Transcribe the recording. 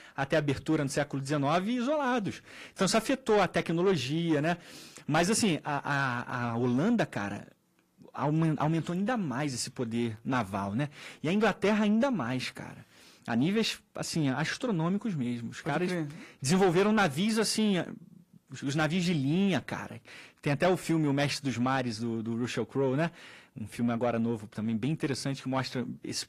até a abertura do século XIX isolados, então se afetou a tecnologia, né? Mas assim, a, a, a Holanda, cara, aumentou ainda mais esse poder naval, né? E a Inglaterra, ainda mais, cara, a níveis assim astronômicos mesmo. Os Pode caras ter. desenvolveram navios, assim, os navios de linha, cara. Tem até o filme O Mestre dos Mares do, do Russell Crowe, né? Um filme agora novo, também bem interessante, que mostra esse